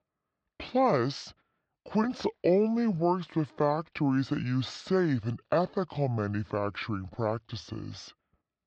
Plus, Quince only works with factories that use safe and ethical manufacturing practices.